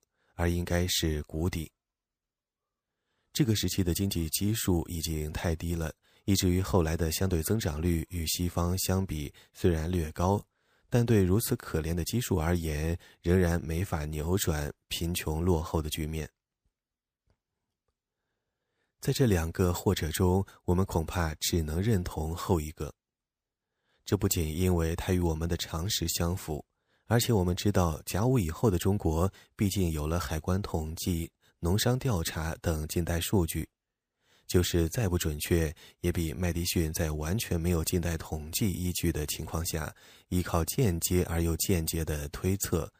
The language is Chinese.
，而应该是谷底。这个时期的经济基数已经太低了，以至于后来的相对增长率与西方相比虽然略高，但对如此可怜的基数而言，仍然没法扭转贫穷落后的局面。在这两个或者中，我们恐怕只能认同后一个。这不仅因为它与我们的常识相符，而且我们知道甲午以后的中国毕竟有了海关统计、农商调查等近代数据，就是再不准确，也比麦迪逊在完全没有近代统计依据的情况下，依靠间接而又间接的推测